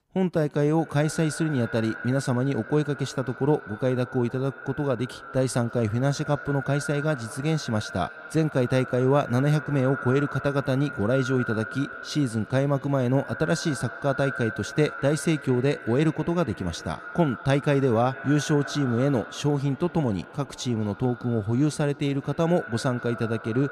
本大会を開催するにあたり皆様にお声掛けしたところご快諾をいただくことができ第3回フィナンシャカップの開催が実現しました前回大会は700名を超える方々にご来場いただきシーズン開幕前の新しいサッカー大会として大盛況で終えることができました今大会では優勝チームへの賞品とともに各チームのトークンを保有されている方もご参加いただける